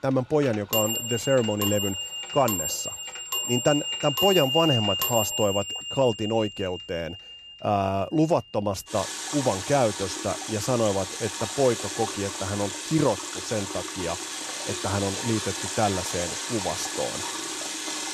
tämän pojan, joka on The Ceremony-levyn kannessa. Niin tämän, tämän pojan vanhemmat haastoivat Kaltin oikeuteen äh, luvattomasta kuvan käytöstä ja sanoivat, että poika koki, että hän on kirottu sen takia, että hän on liitetty tällaiseen kuvastoon.